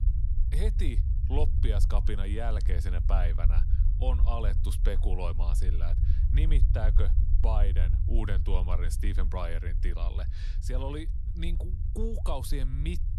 heti kapinan jälkeisenä päivänä on alettu spekuloimaan sillä, että nimittääkö Biden, uuden tuomarin Stephen Breyerin tilalle. Siellä oli niin kuin kuukausien